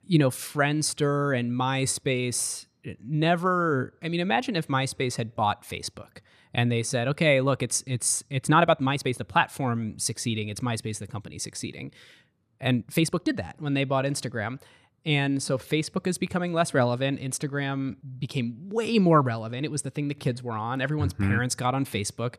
you know friendster and myspace never i mean imagine if myspace had bought facebook and they said okay look it's it's it's not about the myspace the platform succeeding it's myspace the company succeeding and facebook did that when they bought instagram and so Facebook is becoming less relevant. Instagram became way more relevant. It was the thing the kids were on. Everyone's mm-hmm. parents got on Facebook.